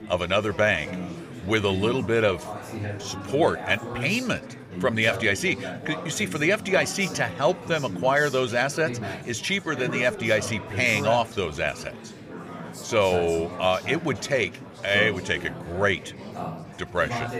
of another bank with a little bit of support and payment from the FDIC you see for the FDIC to help them acquire those assets is cheaper than the FDIC paying Correct. off those assets so uh, it would take a would take a great depression